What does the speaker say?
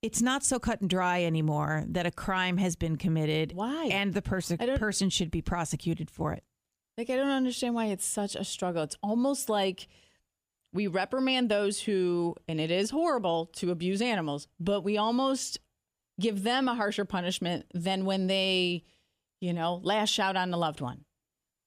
it's not so cut and dry anymore that a crime has been committed why and the pers- person should be prosecuted for it like i don't understand why it's such a struggle it's almost like we reprimand those who and it is horrible to abuse animals but we almost give them a harsher punishment than when they you know lash out on the loved one